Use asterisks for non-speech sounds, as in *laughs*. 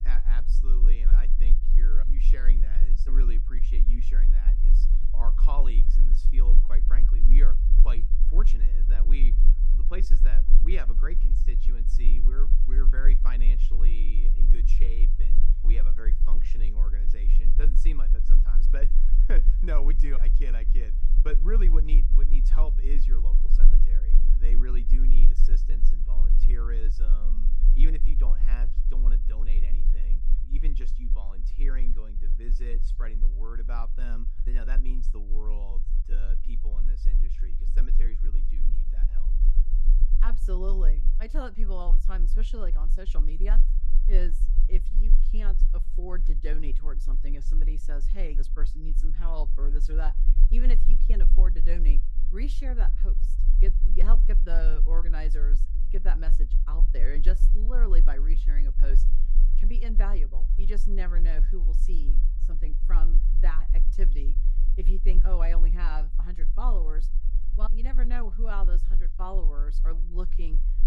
A- absolutely, and I think you're you sharing that is I really appreciate you sharing that because our colleagues in this field, quite frankly, we are quite fortunate that we. The places that we have a great constituency. We're we're very financially in good shape and we have a very functioning organization. Doesn't seem like that sometimes, but *laughs* no, we do. I can, I can't. But really what need what needs help is your local cemetery. They really do need assistance and volunteerism. Even if you don't have, don't want to donate anything, even just you volunteering, going to visit, spreading the word about them. You know, that means the world to people in this industry because cemeteries really do need that help. Absolutely. I tell it people all the time, especially like on social media, is if you can't afford to donate towards something, if somebody says, Hey, this person needs some help or this or that, even if you can't afford to donate, reshare that post, get, get help, get the organizers, get that message out there. And just literally by resharing a post can be invaluable. You just never know who will see something from that activity. If you think, Oh, I only have 100 followers. Well, you never know who all those hundred followers are looking